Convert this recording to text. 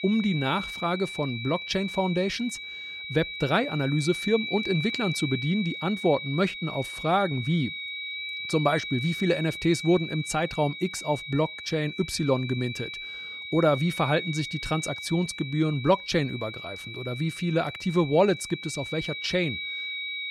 um die Nachfrage von Blockchain Foundations. Web3-Analysefirmen und Entwicklern zu bedienen, die Antworten möchten auf Fragen wie zum Beispiel, wie viele NFTs wurden im Zeitraum X auf Blockchain Y gemintet oder wie verhalten sich die Transaktionsgebühren blockchainübergreifend oder wie viele aktive Wallets gibt es auf welcher Chain.